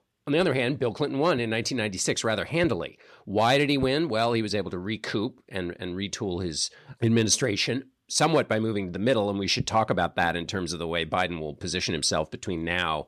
on the other hand, Bill Clinton won in 1996 rather handily. Why did he win? Well, he was able to recoup and, and retool his administration. Somewhat by moving to the middle, and we should talk about that in terms of the way Biden will position himself between now